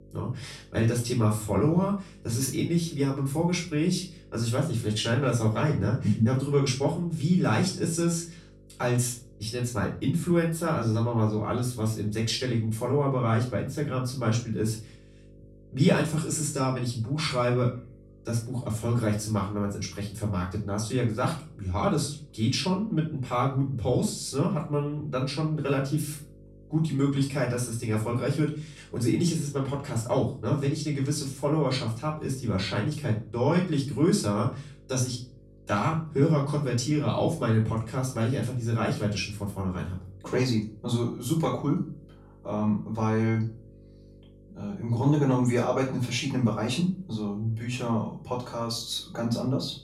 Ne? Weil das Thema Follower, das ist ähnlich, wir haben im Vorgespräch, also ich weiß nicht, vielleicht schneiden wir das auch rein, ne? wir mhm. haben darüber gesprochen, wie leicht ist es als, ich nenne es mal Influencer, also sagen wir mal so alles, was im sechsstelligen Followerbereich bei Instagram zum Beispiel ist, wie einfach ist es da, wenn ich ein Buch schreibe, das Buch erfolgreich zu machen, wenn man es entsprechend vermarktet. Und da hast du ja gesagt, ja, das geht schon mit ein paar guten Posts, ne, hat man dann schon relativ gut die Möglichkeit, dass das Ding erfolgreich wird. Und so ähnlich ist es beim Podcast auch. Ne. Wenn ich eine gewisse Followerschaft habe, ist die Wahrscheinlichkeit deutlich größer, dass ich da Hörer konvertiere auf meinen Podcast, weil ich einfach diese Reichweite schon von vornherein habe. Crazy. Also super cool, weil. Äh, im grunde genommen wir arbeiten in verschiedenen bereichen also Bücher podcasts ganz anders